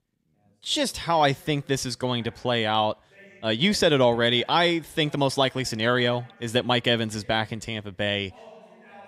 just how I think this is going to play out. Uh, you said it already i think the most likely scenario is that mike evans is back in tampa bay